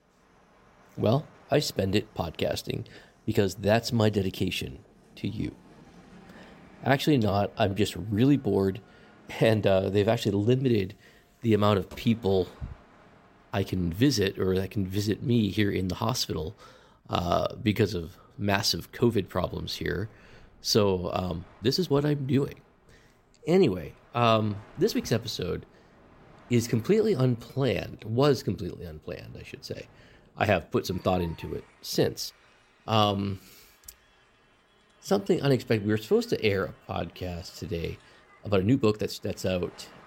Well, I spend it podcasting because that's my dedication to you. Actually, not. I'm just really bored, and uh, they've actually limited the amount of people. I can visit, or that can visit me here in the hospital, uh, because of massive COVID problems here. So um, this is what I'm doing. Anyway, um, this week's episode is completely unplanned. Was completely unplanned, I should say. I have put some thought into it since. Um, something unexpected. We were supposed to air a podcast today about a new book that's that's out.